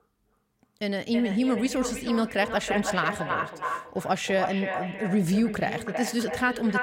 in een human resources e-mail krijgt als je ontslagen wordt of als je een review krijgt. Het is dus het gaat om de